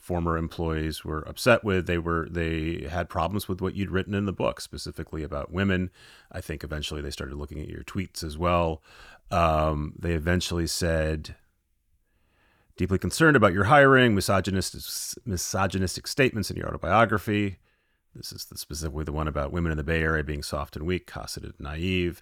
former employees were upset with. They were they had problems with what you'd written in the book, specifically about women. I think eventually they started looking at your tweets as well. Um, they eventually said, deeply concerned about your hiring misogynistic misogynistic statements in your autobiography this is specifically the specific one about women in the bay area being soft and weak cosseted and naive